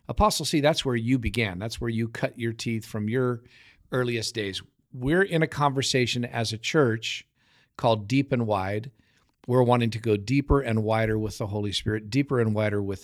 Apostle C. That's where you began. That's where you cut your teeth from your earliest days. We're in a conversation as a church called Deep and Wide. We're wanting to go deeper and wider with the Holy Spirit, deeper and wider with